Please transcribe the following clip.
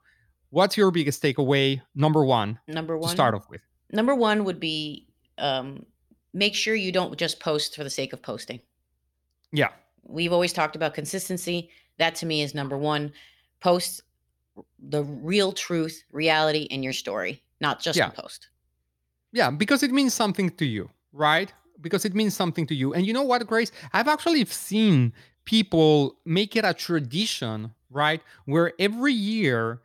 what's your biggest takeaway number one number one to start off with number one would be um, make sure you don't just post for the sake of posting yeah we've always talked about consistency that to me is number one post the real truth reality in your story not just the yeah. post yeah because it means something to you right? because it means something to you and you know what grace i've actually seen people make it a tradition right where every year